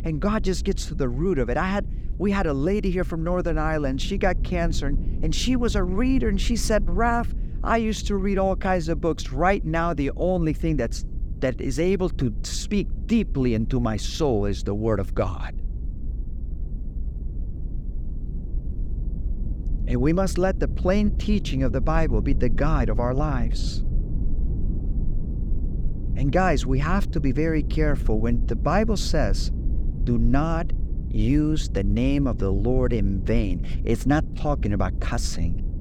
and God just gets to the root of it. I had, we had a lady here from Northern Ireland. She got cancer, and, and she was a reader, and she said, Raph, I used to read all kinds of books. Right now, the only thing that's that is able to speak deeply into my soul is the Word of God. And we must let the plain teaching of the Bible be the guide of our lives and guys we have to be very careful when the bible says do not use the name of the lord in vain it's not talking about cussing